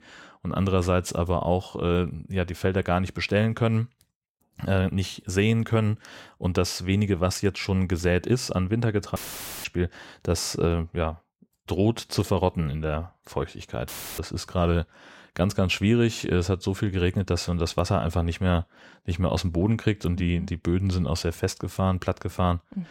und andererseits aber auch äh, ja, die Felder gar nicht bestellen können, äh, nicht sehen können. Und das wenige, was jetzt schon gesät ist, an Wintergetreide Beispiel, das äh, ja, droht zu verrotten in der Feuchtigkeit. das ist gerade ganz, ganz schwierig. Es hat so viel geregnet, dass man das Wasser einfach nicht mehr nicht mehr aus dem Boden kriegt und die die Böden sind auch sehr festgefahren, gefahren. Mhm.